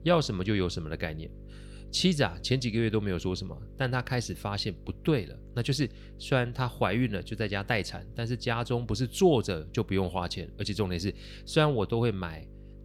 要什么就有什么的概念。妻子啊，前几个月都没有说什么，但她开始发现不对了。那就是虽然她怀孕了就在家待产，但是家中不是坐着就不用花钱，而且重点是，虽然我都会买